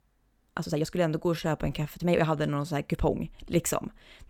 alltså, såhär, jag skulle ändå gå och köpa en kaffe till mig och jag hade någon här kupong. Liksom.